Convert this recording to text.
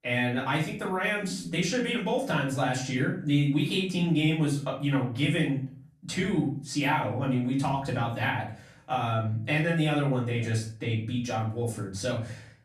And I think the Rams, mm-hmm. they should have beat them both times last year. The week 18 game was, you know, given to Seattle. I mean, we talked about that. Um, and then the other one, they yeah. just, they beat John Wolford. So